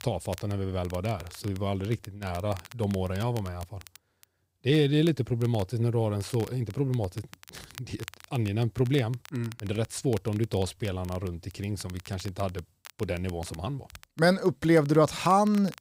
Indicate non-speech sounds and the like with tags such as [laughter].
när vi väl var där. Så vi var aldrig riktigt nära de åren jag var med i alla fall. Det är lite problematiskt när du har en så, inte problematiskt, [går] det är ett angenämt problem. Mm. Men det är rätt svårt om du tar spelarna runt kring som vi kanske inte hade på den nivån som han var. Men upplevde du att han